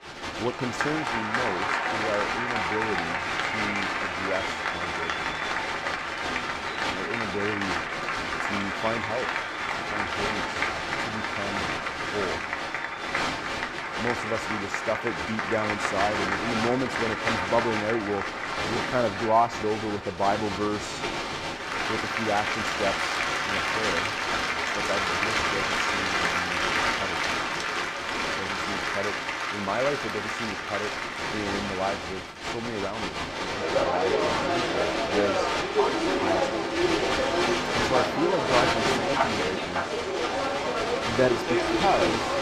What concerns me most is our inability to address our brokenness. Our inability to find health, to find wholeness, to become whole. Most of us, we just stuff it deep down inside, and in the moments when it comes bubbling out, we'll, we'll kind of gloss it over with a Bible verse, with a few action steps, and a prayer. But that just doesn't seem to be cutting it. It doesn't seem to cut it in my life, it doesn't seem to cut it in the lives of so many around me and, and people that I engage with as a pastor. And so I feel like God's been saying to me lately that it's because